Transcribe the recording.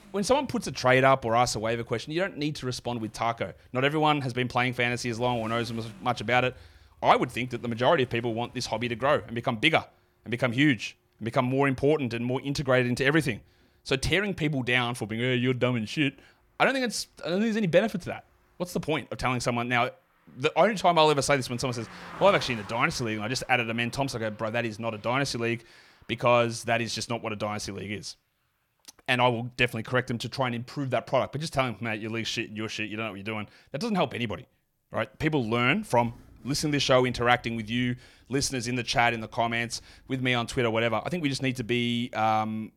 when someone puts a trade up or asks a waiver question, you don't need to respond with taco. Not everyone has been playing fantasy as long or knows as much about it. I would think that the majority of people want this hobby to grow and become bigger and become huge and become more important and more integrated into everything. So tearing people down for being, oh, hey, you're dumb and shit, I don't, think it's, I don't think there's any benefit to that. What's the point of telling someone? Now, the only time I'll ever say this when someone says, well, I'm actually in a dynasty league and I just added a man, Tom, so bro, that is not a dynasty league because that is just not what a dynasty league is and I will definitely correct them to try and improve that product but just telling them mate, you're leash shit and your shit you don't know what you're doing that doesn't help anybody right people learn from listening to the show interacting with you listeners in the chat in the comments with me on twitter whatever i think we just need to be um,